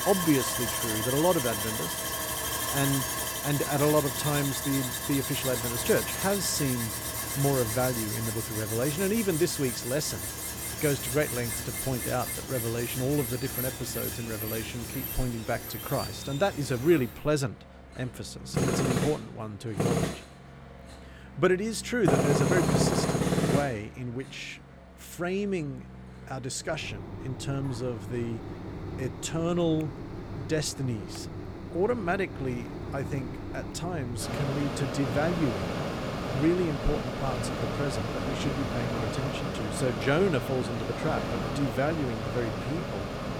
obviously true that a lot of Adventists. And, and at a lot of times, the, the official adventist church has seen more of value in the book of revelation. and even this week's lesson goes to great lengths to point out that revelation, all of the different episodes in revelation, keep pointing back to christ. and that is a really pleasant emphasis, and it's an important one to acknowledge. but it is true that there's a very persistent way in which framing our discussion in terms of the eternal destinies, Automatically, I think at times can lead to devaluing really important parts of the present that we should be paying more attention to. So Jonah falls into the trap of devaluing the very people